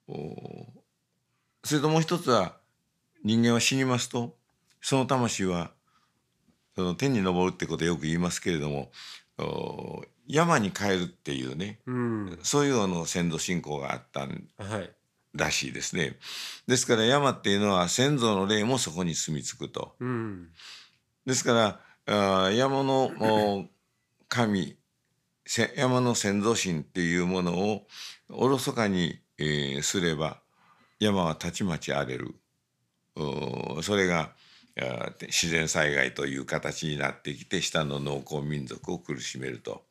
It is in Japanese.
それともう一つは人間は死にますとその魂はその天に昇るってことよく言いますけれどもお山に帰るっていうね、うん、そういうあの,の先祖信仰があったんらしいですね、はい。ですから山っていうのは先祖の霊もそこに住み着くと、うん。ですからあ山のお神。山の先祖心っていうものをおろそかにすれば山はたちまち荒れるそれが自然災害という形になってきて下の農耕民族を苦しめると